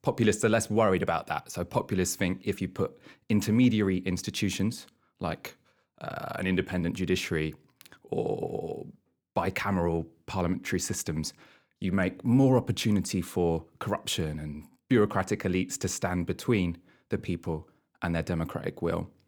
populists are less worried about that. So populists think if you put intermediary institutions like uh, an independent judiciary, or bicameral parliamentary systems, you make more opportunity for corruption and bureaucratic elites to stand between the people and their democratic will.